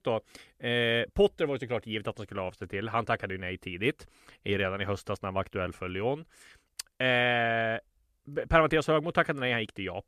då. Eh, Potter var såklart givet att han skulle avstå till. Han tackade ju nej tidigt, redan i höstas när han var aktuell för Lyon. Eh, Per-Mathias Högmo tackade nej, han gick till